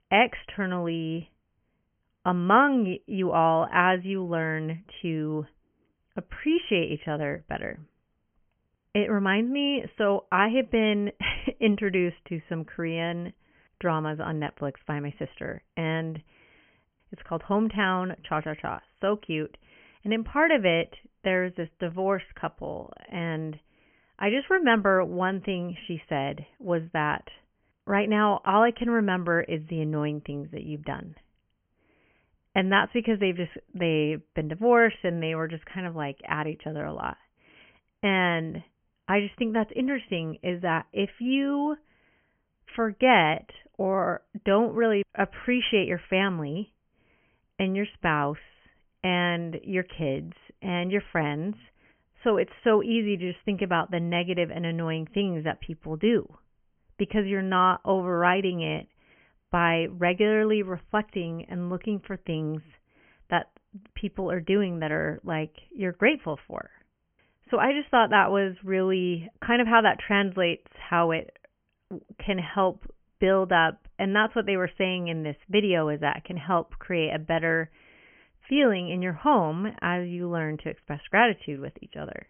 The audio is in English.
externally among you all as you learn to appreciate each other better. It reminds me, so I have been introduced to some Korean dramas on Netflix by my sister. And it's called Hometown, Cha Cha-Cha. So cute. And in part of it, there's this divorced couple. And I just remember one thing she said was that right now all I can remember is the annoying things that you've done. And that's because they've just they've been divorced and they were just kind of like at each other a lot. And I just think that's interesting is that if you forget or don't really appreciate your family and your spouse and your kids and your friends, so it's so easy to just think about the negative and annoying things that people do because you're not overriding it by regularly reflecting and looking for things that people are doing that are like you're grateful for. So I just thought that was really kind of how that translates how it can help build up and that's what they were saying in this video is that it can help create a better feeling in your home as you learn to express gratitude with each other.